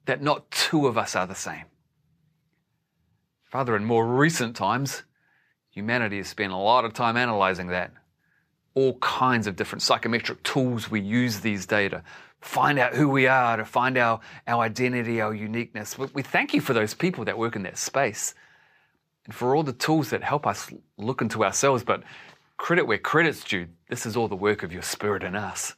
that not two of us are the same father in more recent times humanity has spent a lot of time analysing that all kinds of different psychometric tools we use these days to find out who we are, to find our, our identity, our uniqueness. We thank you for those people that work in that space and for all the tools that help us look into ourselves. But credit where credit's due, this is all the work of your Spirit in us.